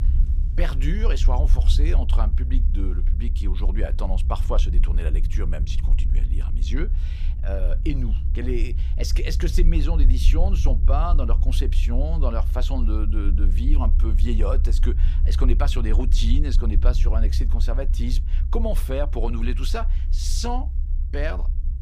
perdure et soit renforcée entre un public de le public qui aujourd'hui a tendance parfois à se détourner la lecture même s'il continue à lire à mes yeux euh, et nous Quelle est est-ce que est-ce que ces maisons d'édition ne sont pas dans leur conception dans leur façon de, de, de vivre un peu vieillotte est-ce que est-ce qu'on n'est pas sur des routines est-ce qu'on n'est pas sur un excès de conservatisme comment faire pour renouveler tout ça sans perdre